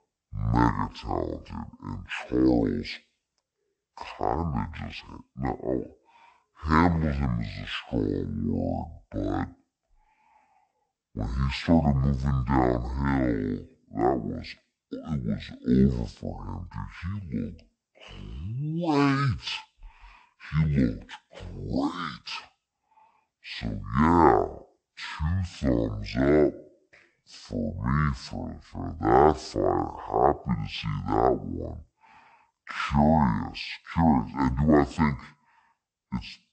mega talented. And Charles, Kind of just now handled him as a strong word, but when he started moving downhill, that was it was over for him, dude. He looked great. He looked great. So yeah, two thumbs up for me for, for that fight. Happy to see that one. Curious, curious, and do I think it's,